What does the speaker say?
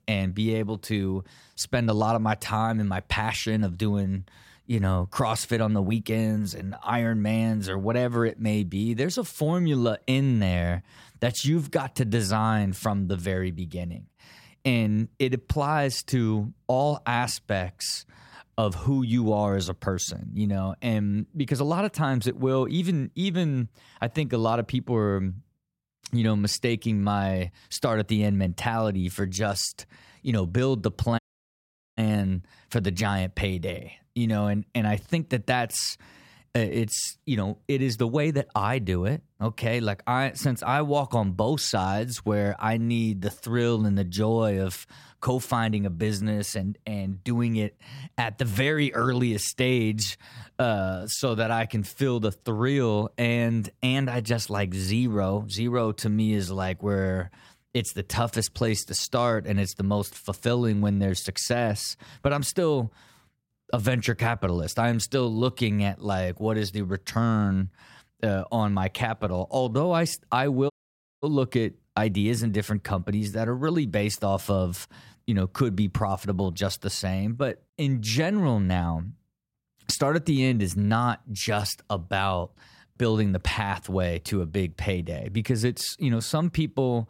and be able to spend a lot of my time and my passion of doing you know crossfit on the weekends and ironmans or whatever it may be there's a formula in there that you've got to design from the very beginning and it applies to all aspects of who you are as a person you know and because a lot of times it will even even i think a lot of people are you know mistaking my start at the end mentality for just you know build the plan for the giant payday you know and and I think that that's it's you know it is the way that I do it okay like I since I walk on both sides where I need the thrill and the joy of Co-finding a business and and doing it at the very earliest stage, uh, so that I can feel the thrill and and I just like zero zero to me is like where it's the toughest place to start and it's the most fulfilling when there's success. But I'm still a venture capitalist. I'm still looking at like what is the return uh, on my capital. Although I, I will look at ideas in different companies that are really based off of you know could be profitable just the same but in general now start at the end is not just about building the pathway to a big payday because it's you know some people